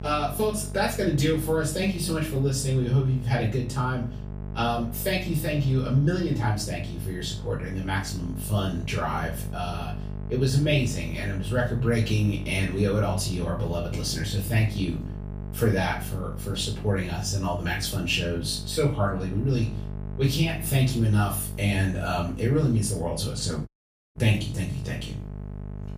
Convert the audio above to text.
uh, folks that's going to do it for us thank you so much for listening we hope you've had a good time um, thank you, thank you. A million times thank you for your support during the maximum fun drive. Uh it was amazing and it was record breaking, and we owe it all to you, our beloved listeners. So thank you for that for for supporting us and all the Max Fun shows so heartily. We really we can't thank you enough. And um, it really means the world to us. So thank you, thank you, thank you.